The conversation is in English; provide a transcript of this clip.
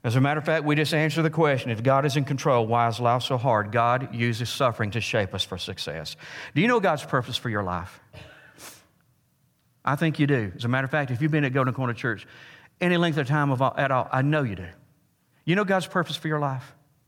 As a matter of fact, we just answered the question: If God is in control, why is life so hard? God uses suffering to shape us for success. Do you know God's purpose for your life? I think you do. As a matter of fact, if you've been at Golden Corner Church any length of time of all, at all, I know you do. You know God's purpose for your life?